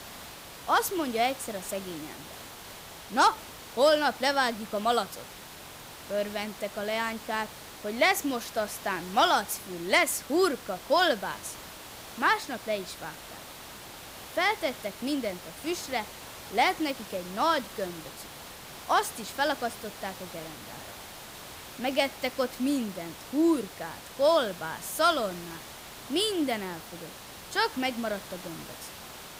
azt mondja egyszer a szegény ember. Na, holnap levágjuk a malacot. Örventek a leánykák, hogy lesz most aztán malacfül, lesz hurka, kolbász. Másnap le is vágták. Feltettek mindent a füsre, lett nekik egy nagy gömböcük. Azt is felakasztották a gerendára. Megettek ott mindent, hurkát, kolbász, szalonnát, minden elfogyott, csak megmaradt a gömböc